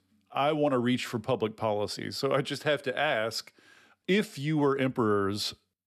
i want to reach for public policy so i just have to ask if you were emperors